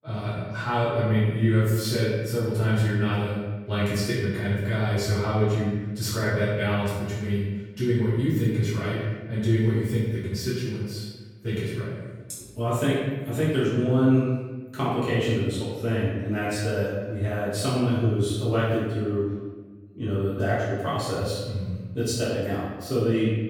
how I mean, you have said several times you're not a blanket statement kind of guy, so how would you describe that balance between doing what you think is right and doing what you think the constituents think is right? Well, I think I think there's one Complication to this whole thing, and that's that we had someone who was elected through, you know, the, the actual process mm-hmm. that's stepping out. So the